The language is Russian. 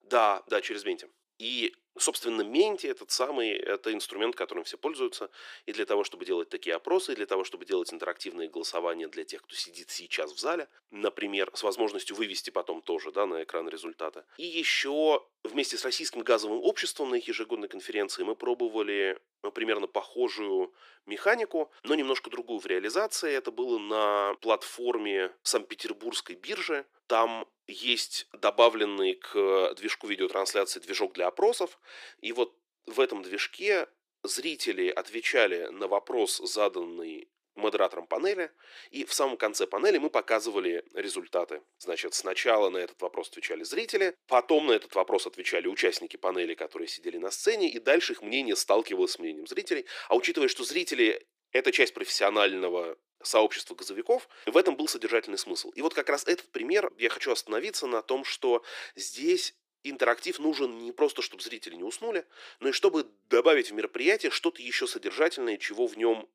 Да, да, через Менти. И собственно менти этот самый это инструмент, которым все пользуются и для того, чтобы делать такие опросы и для того, чтобы делать интерактивные голосования для тех, кто сидит сейчас в зале, например, с возможностью вывести потом тоже да на экран результата и еще вместе с российским газовым обществом на их ежегодной конференции мы пробовали примерно на похожую механику, но немножко другую в реализации это было на платформе Санкт-Петербургской биржи там есть добавленный к движку видеотрансляции движок для опросов. И вот в этом движке зрители отвечали на вопрос, заданный модератором панели. И в самом конце панели мы показывали результаты. Значит, сначала на этот вопрос отвечали зрители, потом на этот вопрос отвечали участники панели, которые сидели на сцене. И дальше их мнение сталкивалось с мнением зрителей. А учитывая, что зрители это часть профессионального сообщества газовиков, в этом был содержательный смысл. И вот как раз этот пример, я хочу остановиться на том, что здесь интерактив нужен не просто, чтобы зрители не уснули, но и чтобы добавить в мероприятие что-то еще содержательное, чего в нем